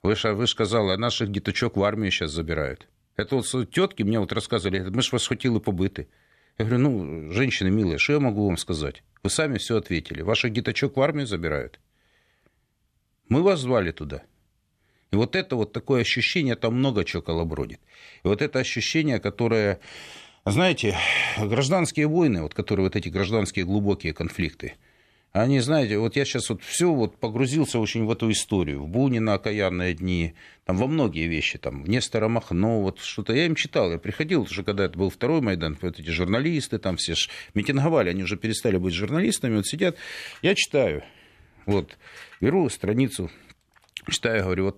Вы сказала, сказали, наших детачок в армию сейчас забирают. Это вот тетки мне вот рассказывали, мы же вас хотели побыты. Я говорю, ну, женщины милые, что я могу вам сказать? Вы сами все ответили, ваших геточок в армию забирают. Мы вас звали туда. И вот это вот такое ощущение, там много чего колобродит. И вот это ощущение, которое... Знаете, гражданские войны, вот, которые вот эти гражданские глубокие конфликты, они, знаете, вот я сейчас вот все вот погрузился очень в эту историю. В Буни на окаянные дни, там во многие вещи, там в Нестора но вот что-то. Я им читал, я приходил, уже когда это был второй Майдан, вот эти журналисты там все же митинговали, они уже перестали быть журналистами, вот сидят. Я читаю, вот, беру страницу, читаю, говорю, вот